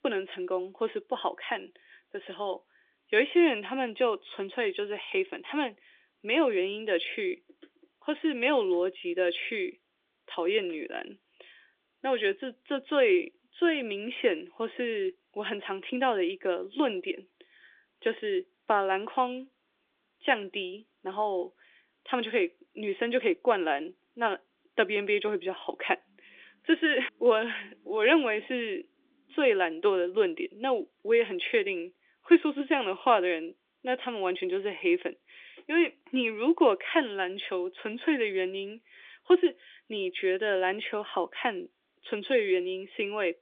不能成功或是不好看的时候，有一些人他们就纯粹就是黑粉，他们没有原因的去，或是没有逻辑的去讨厌女人。那我觉得这这最。最明显或是我很常听到的一个论点，就是把篮筐降低，然后他们就可以女生就可以灌篮，那的 NBA 就会比较好看。这是我我认为是最懒惰的论点。那我也很确定会说出这样的话的人，那他们完全就是黑粉。因为你如果看篮球纯粹的原因，或是你觉得篮球好看。纯粹的原因是因为